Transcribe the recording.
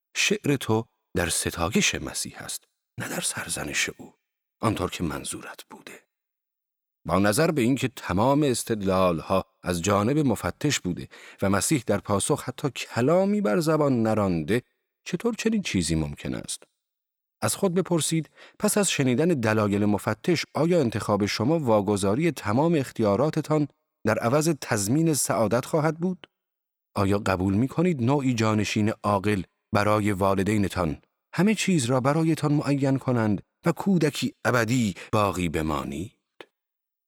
شعر تو در ستاگش مسیح است نه در سرزنش او. آنطور که منظورت بوده. با نظر به اینکه تمام استدلال ها از جانب مفتش بوده و مسیح در پاسخ حتی کلامی بر زبان نرانده چطور چنین چیزی ممکن است؟ از خود بپرسید پس از شنیدن دلایل مفتش آیا انتخاب شما واگذاری تمام اختیاراتتان در عوض تضمین سعادت خواهد بود؟ آیا قبول می کنید نوعی جانشین عاقل برای والدینتان همه چیز را برایتان معین کنند و کودکی ابدی باقی بمانید